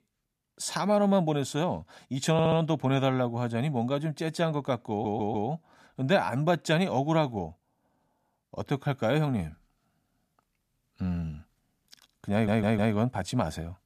4만원만 보냈어요. 2천원도 보내달라고 하자니 뭔가 좀 째째한 것 같고. 근데 안 받자니 억울하고. 어떡할까요, 형님? 음, 그냥 이건 받지 마세요.